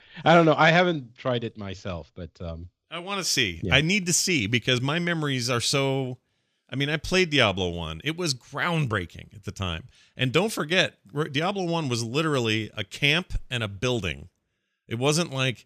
i don't know i haven't tried it myself but um i want to see yeah. i need to see because my memories are so i mean i played diablo one it was groundbreaking at the time and don't forget diablo one was literally a camp and a building it wasn't like